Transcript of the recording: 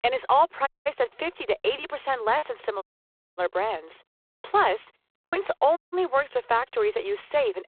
and is all priced at 50 to 80 percent less than similar brands. Plus, Quince only works with factories that use safe and